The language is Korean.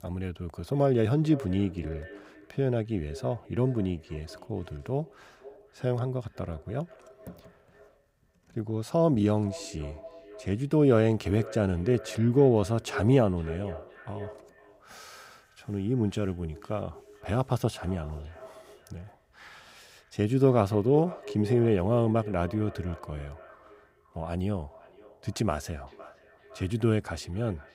아무래도 그 소말리아 현지 분위기를 표현하기 위해서 이런 분위기의 스코어들도 사용한 것 같더라고요. 그리고 서미영 씨 제주도 여행 계획자는데 즐거워서 잠이 안 오네요. 아, 저는 이 문자를 보니까 배 아파서 잠이 안 오네요. 제주도 가서도 김세윤의 영화음악 라디오 들을 거예요. 어, 아니요. 듣지 마세요. 제주도에 가시면